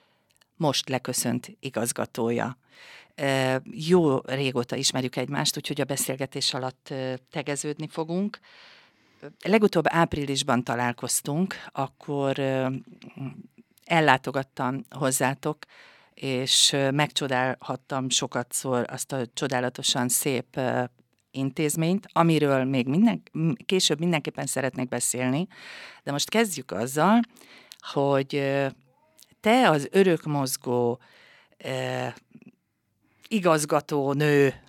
most leköszönt igazgatója. Jó régóta ismerjük egymást, úgyhogy a beszélgetés alatt tegeződni fogunk. Legutóbb áprilisban találkoztunk, akkor ellátogattam hozzátok, és megcsodálhattam sokat szor azt a csodálatosan szép intézményt, amiről még minden, később mindenképpen szeretnék beszélni. De most kezdjük azzal, hogy te az örökmozgó, mozgó igazgató nő,